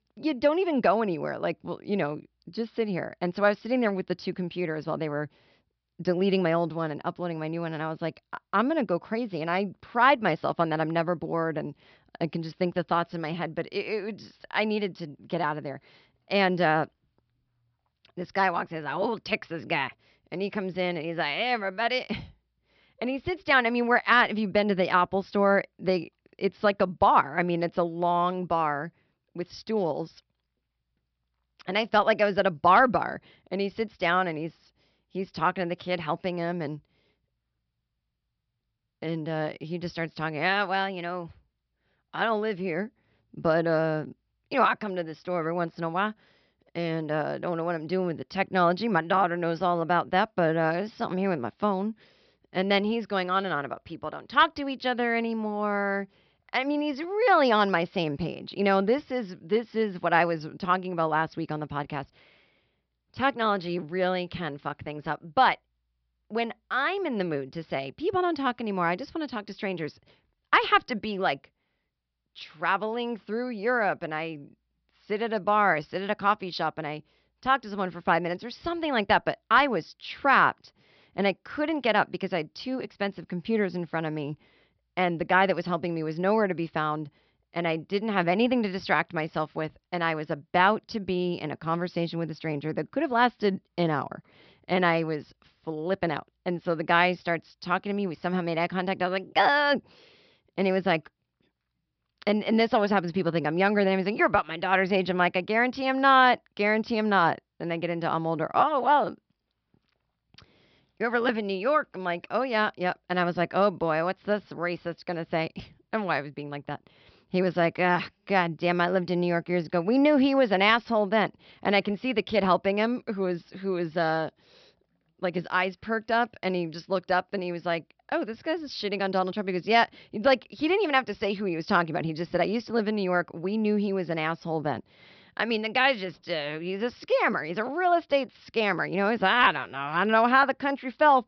you don't even go anywhere like well you know just sit here and so i was sitting there with the two computers while they were Deleting my old one and uploading my new one. And I was like, I'm going to go crazy. And I pride myself on that. I'm never bored and I can just think the thoughts in my head. But it, it was just I needed to get out of there. And uh, this guy walks in, he's an like, old oh, Texas guy. And he comes in and he's like, hey, everybody. And he sits down. I mean, we're at, if you've been to the Apple store, they it's like a bar. I mean, it's a long bar with stools. And I felt like I was at a bar, bar. And he sits down and he's, He's talking to the kid, helping him, and and uh, he just starts talking. yeah, well, you know, I don't live here, but uh, you know, I come to the store every once in a while, and uh, don't know what I'm doing with the technology. My daughter knows all about that, but it's uh, something here with my phone. And then he's going on and on about people don't talk to each other anymore. I mean, he's really on my same page. You know, this is this is what I was talking about last week on the podcast. Technology really can fuck things up. But when I'm in the mood to say, people don't talk anymore, I just want to talk to strangers, I have to be like traveling through Europe and I sit at a bar, I sit at a coffee shop and I talk to someone for five minutes or something like that. But I was trapped and I couldn't get up because I had two expensive computers in front of me and the guy that was helping me was nowhere to be found. And I didn't have anything to distract myself with, and I was about to be in a conversation with a stranger that could have lasted an hour, and I was flipping out. And so the guy starts talking to me. We somehow made eye contact. I was like, Gah! and he was like, and, and this always happens. People think I'm younger than him. He's like, you're about my daughter's age. I'm like, I guarantee I'm not. Guarantee I'm not. And I get into I'm older. Oh well, you ever live in New York? I'm like, oh yeah, yep. Yeah. And I was like, oh boy, what's this racist gonna say? And why I was being like that. He was like, oh, God damn, I lived in New York years ago. We knew he was an asshole then. And I can see the kid helping him who was, who was uh, like his eyes perked up and he just looked up and he was like, oh, this guy's shitting on Donald Trump. He goes, yeah. Like he didn't even have to say who he was talking about. He just said, I used to live in New York. We knew he was an asshole then. I mean, the guy's just—he's uh, a scammer. He's a real estate scammer. You know, he's—I don't know. I don't know how the country fell